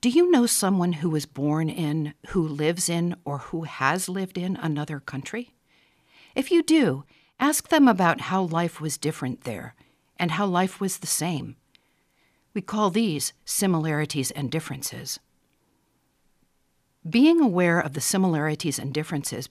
do you know someone who was born in, who lives in, or who has lived in another country? If you do, ask them about how life was different there and how life was the same. We call these similarities and differences. Being aware of the similarities and differences